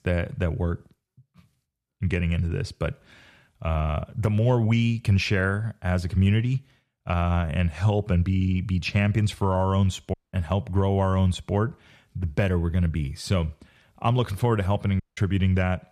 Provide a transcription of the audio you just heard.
that that work. In getting into this, but uh, the more we can share as a community uh, and help and be be champions for our own sport and help grow our own sport, the better we're going to be. So, I'm looking forward to helping and contributing that